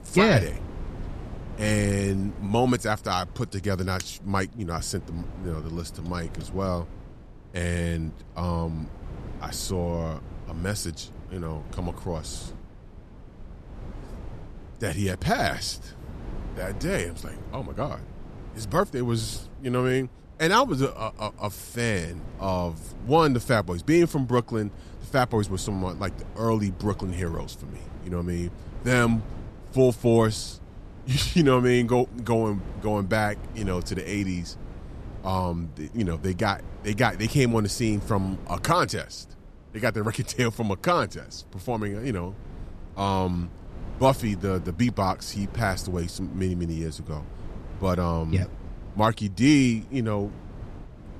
Friday. Yeah. And moments after I put together, not Mike, you know, I sent the you know the list to Mike as well. And um, I saw a message, you know, come across that he had passed that day. I was like, oh my God, his birthday was, you know what I mean? And I was a, a, a fan of one, the Fat Boys. Being from Brooklyn, the Fat Boys were somewhat like the early Brooklyn heroes for me, you know what I mean? Them, full force. You know, what I mean, go, going, going back. You know, to the '80s. Um, they, you know, they got, they got, they came on the scene from a contest. They got their record tale from a contest. Performing, you know, um, Buffy the the beatbox. He passed away some many many years ago, but um, yep. Marky D. You know,